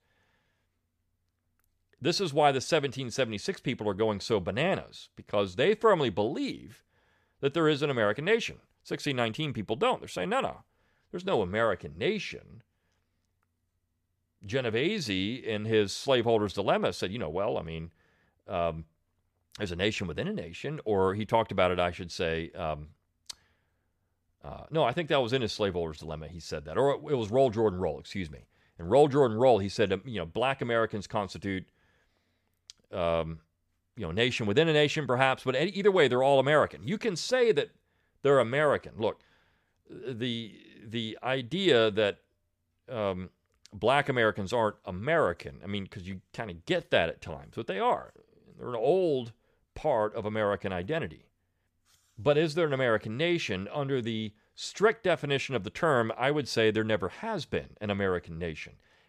This is why the 1776 people are going so bananas, because they firmly believe that there is an American nation. 1619 people don't. They're saying, no, no, there's no American nation. Genovese in his Slaveholders' Dilemma said, you know, well, I mean, um, there's a nation within a nation, or he talked about it, I should say. Um, uh, no, I think that was in his Slaveholders' Dilemma, he said that, or it, it was Roll Jordan Roll, excuse me. In Roll Jordan Roll, he said, you know, black Americans constitute. Um, you know, nation within a nation, perhaps, but any, either way, they're all American. You can say that they're American. Look, the the idea that um, Black Americans aren't American—I mean, because you kind of get that at times—but they are. They're an old part of American identity. But is there an American nation under the strict definition of the term? I would say there never has been an American nation.